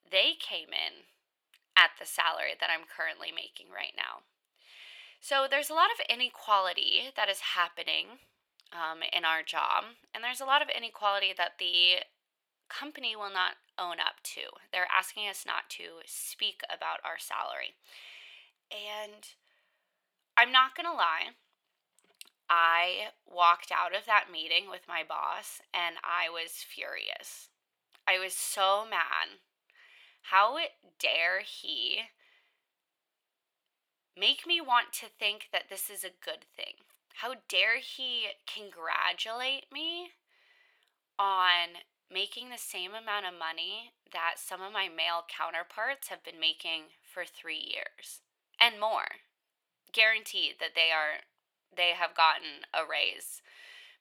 they came in at the salary that I'm currently making right now. So there's a lot of inequality that is happening um, in our job and there's a lot of inequality that the company will not. Own up to. They're asking us not to speak about our salary. And I'm not going to lie, I walked out of that meeting with my boss and I was furious. I was so mad. How dare he make me want to think that this is a good thing? How dare he congratulate me on making the same amount of money that some of my male counterparts have been making for 3 years and more guaranteed that they are they have gotten a raise